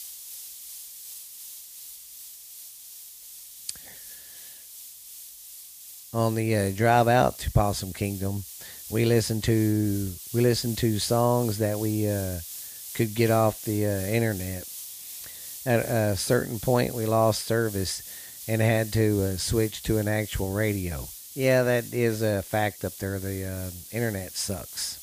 On the uh, drive out to Possum Kingdom, we listened to we listened to songs that we uh, could get off the uh, internet. At a certain point, we lost service and had to uh, switch to an actual radio. Yeah, that is a fact up there. The uh, internet sucks.